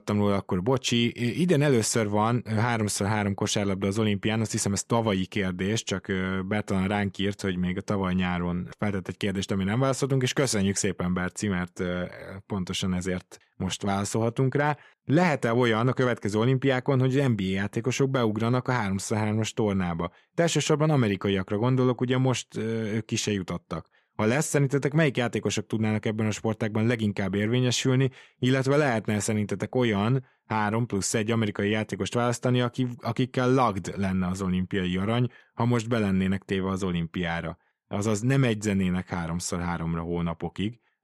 róla, akkor bocsi. Iden először van 3x3 az olimpián, azt hiszem ez tavalyi kérdés, csak Bertalan ránk írt, hogy még a tavaly nyáron feltett egy kérdést, ami nem válaszoltunk, és köszönjük szépen, Berci, mert pontosan ezért most válaszolhatunk rá. Lehet-e olyan a következő olimpiákon, hogy az NBA játékosok beugranak a 3x3-os tornába? amerikaiakra gondolok, ugye most ők kise jutottak. Ha lesz, szerintetek melyik játékosok tudnának ebben a sportágban leginkább érvényesülni, illetve lehetne szerintetek olyan három plusz egy amerikai játékost választani, akikkel lagd lenne az olimpiai arany, ha most belennének téve az olimpiára? Azaz nem egyzenének háromszor háromra hónapokig.